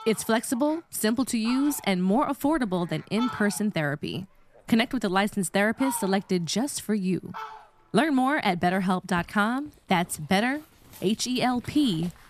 It's flexible, simple to use, and more affordable than in person therapy. Connect with a licensed therapist selected just for you. Learn more at betterhelp.com. That's better H E L P